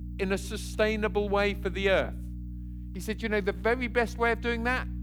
in a sustainable way for the Earth? He said, You know, the very best way of doing that,